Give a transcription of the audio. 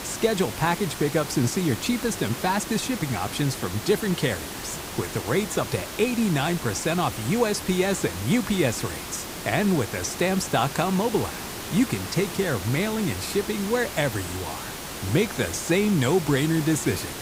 Schedule package pickups and see your cheapest and fastest shipping options from different carriers. With rates up to 89% off USPS and UPS rates. And with the Stamps.com mobile app, you can take care of mailing and shipping wherever you are. Make the same no brainer decision